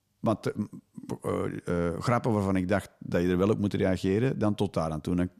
Wat, uh, uh, uh, grappen waarvan ik dacht dat je er wel op moet reageren. dan tot daar aan toe.